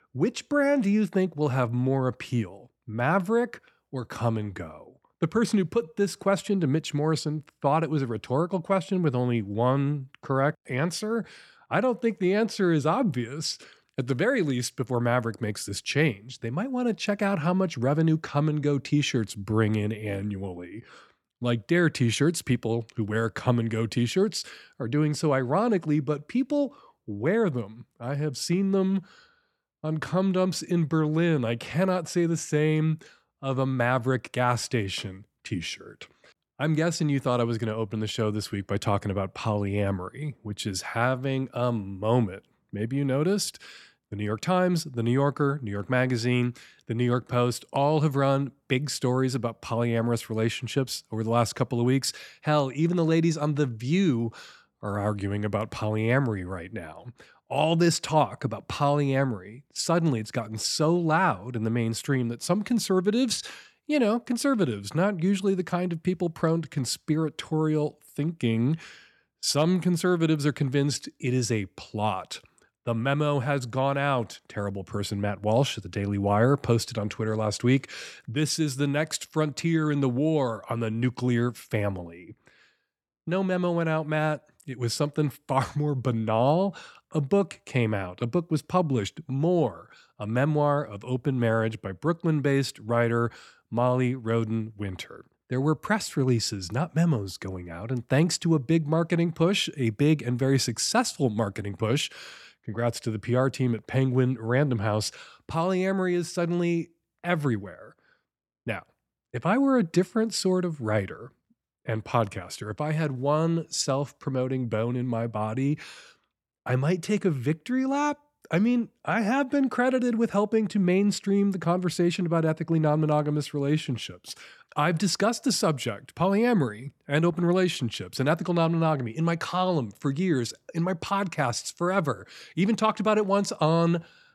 Which brand do you think will have more appeal, Maverick or Come and Go? The person who put this question to Mitch Morrison thought it was a rhetorical question with only one correct answer. I don't think the answer is obvious. At the very least, before Maverick makes this change, they might want to check out how much revenue Come and Go t shirts bring in annually. Like Dare t shirts, people who wear come and go t shirts are doing so ironically, but people wear them. I have seen them on come dumps in Berlin. I cannot say the same of a Maverick gas station t shirt. I'm guessing you thought I was going to open the show this week by talking about polyamory, which is having a moment. Maybe you noticed. The New York Times, The New Yorker, New York Magazine, The New York Post all have run big stories about polyamorous relationships over the last couple of weeks. Hell, even the ladies on The View are arguing about polyamory right now. All this talk about polyamory, suddenly it's gotten so loud in the mainstream that some conservatives, you know, conservatives, not usually the kind of people prone to conspiratorial thinking, some conservatives are convinced it is a plot. The memo has gone out. Terrible person Matt Walsh of the Daily Wire posted on Twitter last week. This is the next frontier in the war on the nuclear family. No memo went out, Matt. It was something far more banal. A book came out. A book was published, more, a memoir of open marriage by Brooklyn-based writer Molly Roden Winter. There were press releases, not memos going out, and thanks to a big marketing push, a big and very successful marketing push, Congrats to the PR team at Penguin Random House. Polyamory is suddenly everywhere. Now, if I were a different sort of writer and podcaster, if I had one self promoting bone in my body, I might take a victory lap. I mean, I have been credited with helping to mainstream the conversation about ethically non monogamous relationships. I've discussed the subject, polyamory and open relationships and ethical non monogamy, in my column for years, in my podcasts forever, even talked about it once on